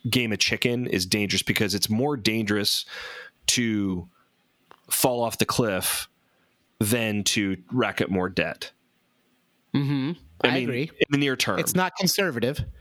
game of chicken is dangerous because it's more dangerous to fall off the cliff than to rack up more debt. mm Hmm. I, I mean, agree. In the near term, it's not conservative.